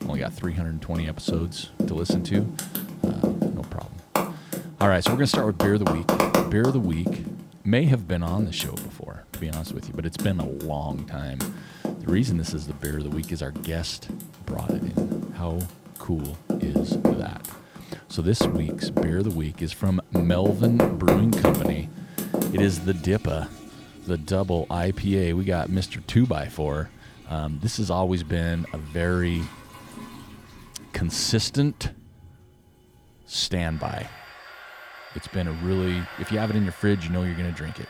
Only got 320 episodes to listen to, uh, no problem. All right, so we're gonna start with beer of the week. Beer of the week may have been on the show before, to be honest with you, but it's been a long time. The reason this is the beer of the week is our guest brought it in. How cool! is that so this week's beer of the week is from melvin brewing company it is the dipa the double ipa we got mr Two by 4 um, this has always been a very consistent standby it's been a really if you have it in your fridge you know you're going to drink